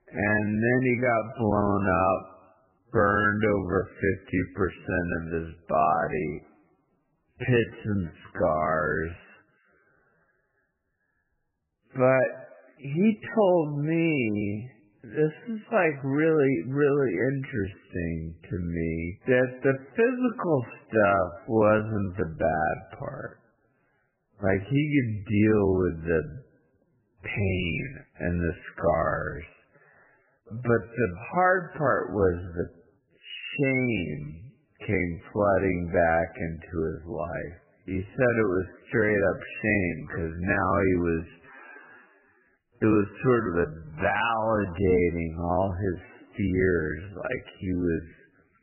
and then he got blown up, burned over fifty percent of his body, pits and scars. But he told me, this is like really, really interesting to me, that the physical stuff wasn't the bad part. Like he could deal with the pain and the scars but the hard part was the shame came flooding back into his life he said it was straight up shame because now he was it was sort of validating all his fears like he was